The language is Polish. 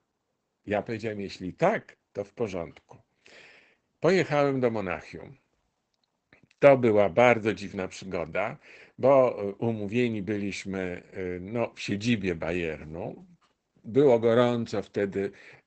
Ja powiedziałem: Jeśli tak, to w porządku. Pojechałem do Monachium. To była bardzo dziwna przygoda, bo umówieni byliśmy no, w siedzibie Bayernu. Było gorąco wtedy,